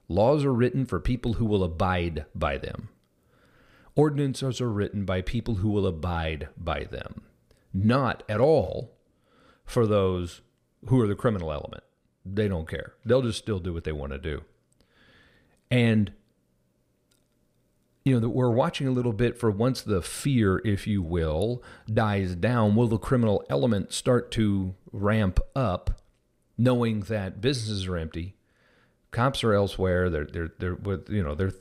Laws are written for people who will abide by them. Ordinances are written by people who will abide by them, not at all for those who are the criminal element. They don't care. They'll just still do what they want to do. And you know that we're watching a little bit for once the fear, if you will, dies down, will the criminal element start to ramp up, knowing that businesses are empty? cops are elsewhere they're, they're they're with you know they're